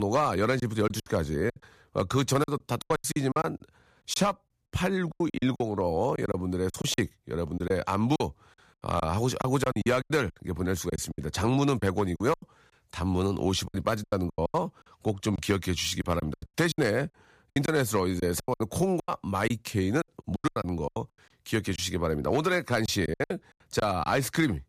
11시부터 12시까지. 그 전에도 다 똑같이 쓰이지만, 샵8910으로 여러분들의 소식, 여러분들의 안부, 아, 하고, 자 하는 이야기들, 이렇게 보낼 수가 있습니다. 장문은 100원이고요. 단문은 50원이 빠진다는 거, 꼭좀 기억해 주시기 바랍니다. 대신에, 인터넷으로 이제 사용하는 콩과 마이케이는 무료라는 거, 기억해 주시기 바랍니다. 오늘의 간식. 자, 아이스크림.